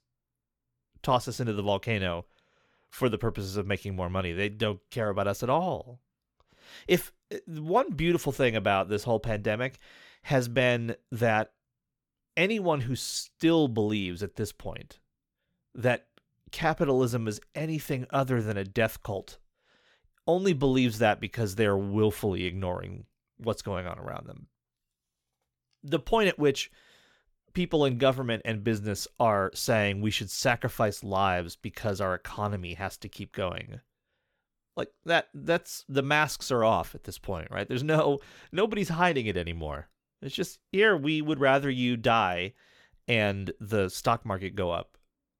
toss us into the volcano for the purposes of making more money they don't care about us at all if one beautiful thing about this whole pandemic has been that Anyone who still believes at this point that capitalism is anything other than a death cult only believes that because they're willfully ignoring what's going on around them. The point at which people in government and business are saying we should sacrifice lives because our economy has to keep going, like that, that's the masks are off at this point, right? There's no, nobody's hiding it anymore it's just here yeah, we would rather you die and the stock market go up